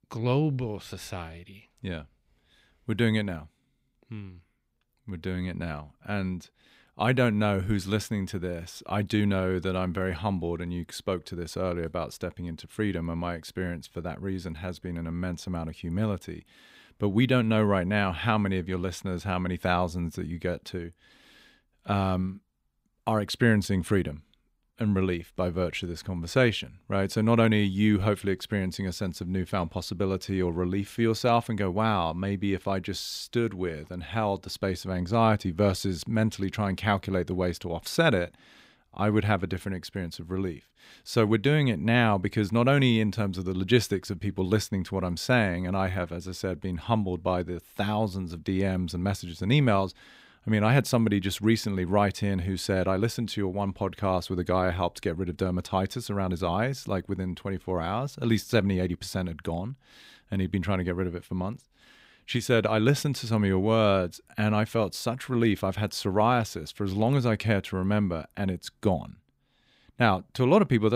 global society? Yeah. We're doing it now. Hmm. We're doing it now. And I don't know who's listening to this. I do know that I'm very humbled, and you spoke to this earlier about stepping into freedom. And my experience for that reason has been an immense amount of humility. But we don't know right now how many of your listeners, how many thousands that you get to, um, are experiencing freedom. And relief by virtue of this conversation, right? So, not only are you hopefully experiencing a sense of newfound possibility or relief for yourself and go, wow, maybe if I just stood with and held the space of anxiety versus mentally try and calculate the ways to offset it, I would have a different experience of relief. So, we're doing it now because not only in terms of the logistics of people listening to what I'm saying, and I have, as I said, been humbled by the thousands of DMs and messages and emails. I mean, I had somebody just recently write in who said, I listened to your one podcast with a guy who helped get rid of dermatitis around his eyes, like within 24 hours. At least 70, 80% had gone, and he'd been trying to get rid of it for months. She said, I listened to some of your words and I felt such relief. I've had psoriasis for as long as I care to remember, and it's gone. Now, to a lot of people,